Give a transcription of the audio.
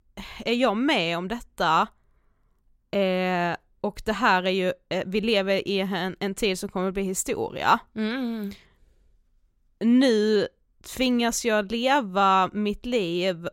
är jag med om detta eh, och det här är ju, eh, vi lever i en, en tid som kommer att bli historia. Mm-hmm. Nu tvingas jag leva mitt liv